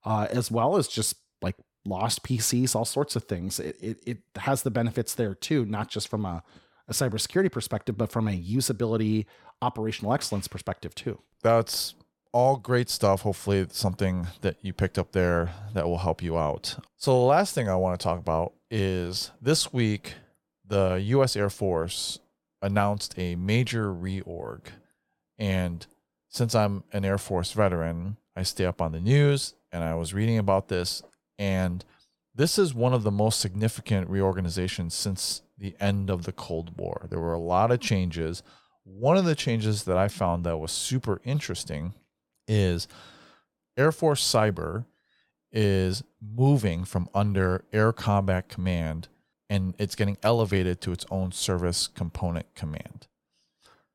uh, as well as just like lost PCs, all sorts of things. It, it, it has the benefits there too, not just from a, a cybersecurity perspective, but from a usability, operational excellence perspective too. That's, all great stuff. Hopefully, it's something that you picked up there that will help you out. So, the last thing I want to talk about is this week, the US Air Force announced a major reorg. And since I'm an Air Force veteran, I stay up on the news and I was reading about this. And this is one of the most significant reorganizations since the end of the Cold War. There were a lot of changes. One of the changes that I found that was super interesting is Air Force Cyber is moving from under Air Combat Command and it's getting elevated to its own service component command.